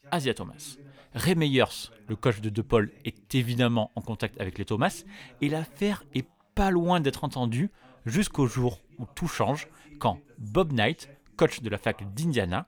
Asia Thomas. Ray Meyers, le coach de DePaul, est évidemment en contact avec les Thomas, et l'affaire est pas loin d'être entendue jusqu'au jour où tout change quand Bob Knight, coach de la fac d'Indiana,